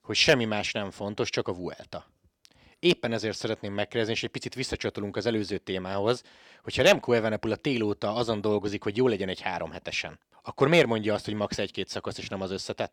hogy semmi más nem fontos, csak a Vuelta éppen ezért szeretném megkérdezni, és egy picit visszacsatolunk az előző témához, hogyha Remco Evenepul a tél óta azon dolgozik, hogy jó legyen egy három hetesen, akkor miért mondja azt, hogy max. egy-két szakasz és nem az